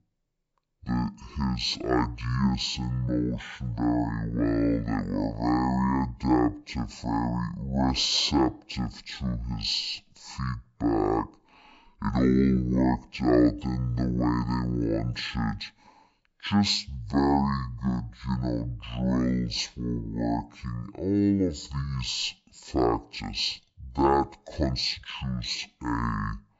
the his ideas in motion very well they were very adaptive very receptive to his feedback it all worked out in the way they wanted just very good you know drills were working all of these factors that constitutes a